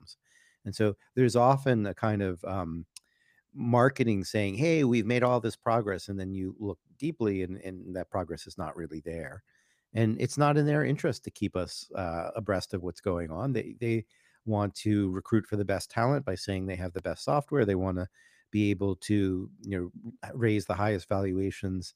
and so there's often a kind of um, marketing saying hey we've made all this progress and then you look deeply and, and that progress is not really there and it's not in their interest to keep us uh, abreast of what's going on they, they want to recruit for the best talent by saying they have the best software they want to be able to, you know, raise the highest valuations.